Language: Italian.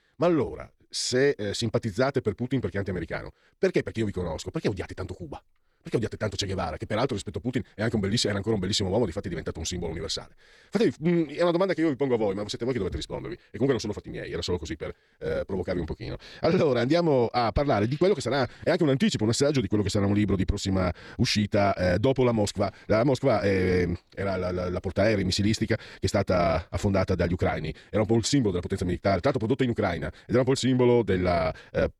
ma allora se eh, simpatizzate per Putin perché è anti-americano, perché perché io vi conosco, perché odiate tanto Cuba? perché odiate tanto Che Guevara che peraltro rispetto a Putin è anche un era ancora un bellissimo uomo di fatti è diventato un simbolo universale Fatevi, mh, è una domanda che io vi pongo a voi ma siete voi che dovete rispondervi e comunque non sono fatti miei era solo così per eh, provocarvi un pochino allora andiamo a parlare di quello che sarà è anche un anticipo, un assaggio di quello che sarà un libro di prossima uscita eh, dopo la Mosca. la Mosca è eh, era la, la, la portaerei missilistica che è stata affondata dagli ucraini. Era un po' il simbolo della potenza militare, tra l'altro, prodotta in Ucraina. Ed era un po' il simbolo della, eh,